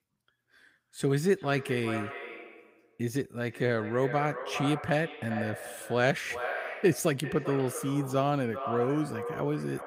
So is it like a, is it like a robot chia pet and the flesh? It's like you put the little seeds on and it grows. Like how is it?